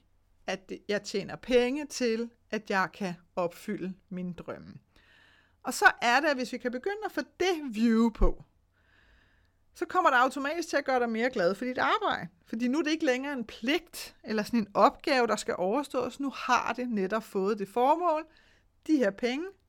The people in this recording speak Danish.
at jeg tjener penge til, at jeg kan opfylde min drømme. Og så er det, at hvis vi kan begynde at få det view på, så kommer det automatisk til at gøre dig mere glad for dit arbejde. Fordi nu er det ikke længere en pligt eller sådan en opgave, der skal overstås. Nu har det netop fået det formål. De her penge